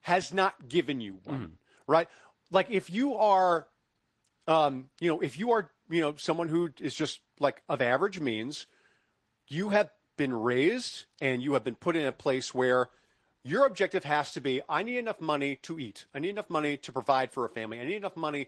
has not given you one mm-hmm. right like if you are um, you know if you are you know someone who is just like of average means you have been raised and you have been put in a place where your objective has to be i need enough money to eat i need enough money to provide for a family i need enough money